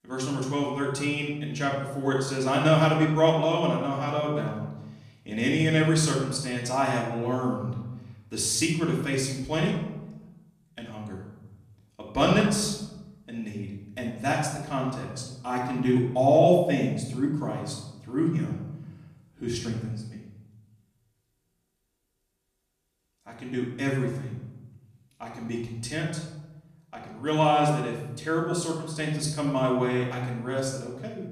Verse number 12 and 13 in chapter 4, it says, I know how to be brought low, and I know how to abound. In any and every circumstance, I have learned the secret of facing plenty and hunger, abundance and need and that's the context i can do all things through christ through him who strengthens me i can do everything i can be content i can realize that if terrible circumstances come my way i can rest that okay